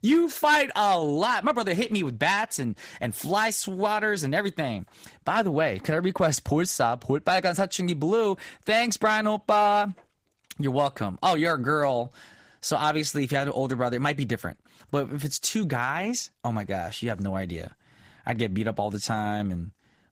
You fight a lot. My brother hit me with bats and and fly swatters and everything. By the way, could I request put by the blue? Thanks, Brian Opa. You're welcome. Oh, you're a girl, so obviously if you had an older brother, it might be different. But if it's two guys, oh my gosh, you have no idea. I'd get beat up all the time and